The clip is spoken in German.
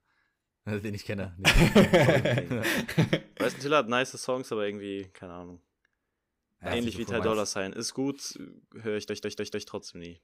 Den ich kenne. Weiß nicht, Tiller hat nice Songs, aber irgendwie, keine Ahnung. Ähnlich wie Teil Dollar weißt. sein. Ist gut, höre ich trotzdem nie.